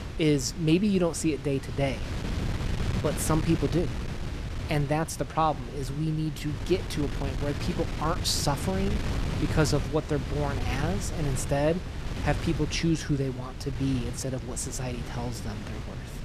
is maybe you don't see it day to day but some people do and that's the problem is we need to get to a point where people aren't suffering because of what they're born as and instead have people choose who they want to be instead of what society tells them they're worth